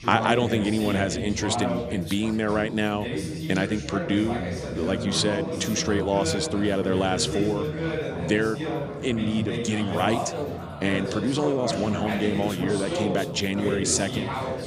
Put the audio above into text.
I, I don't think anyone has interest in in being there right now, and I think Purdue. Like you said, two straight losses, three out of their last four. They're in need of getting right, and Purdue's only lost one home game all year. That came back January second.